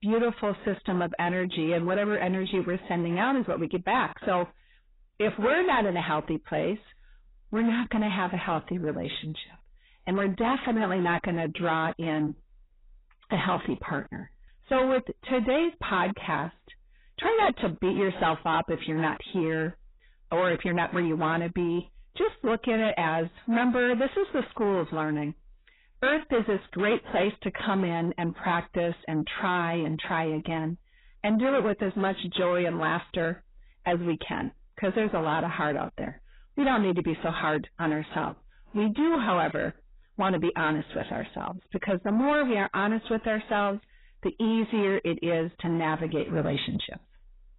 beautiful system of energy. And whatever energy we're sending out is what we get back. So if we're not in a healthy place, we're not going to have a healthy relationship. And we're definitely not going to draw in a healthy partner. So, with today's podcast, try not to beat yourself up if you're not here or if you're not where you want to be. Just look at it as remember, this is the school of learning. Earth is this great place to come in and practice and try and try again and do it with as much joy and laughter as we can. Because there's a lot of heart out there. We don't need to be so hard on ourselves. We do, however, want to be honest with ourselves because the more we are honest with ourselves, the easier it is to navigate relationships.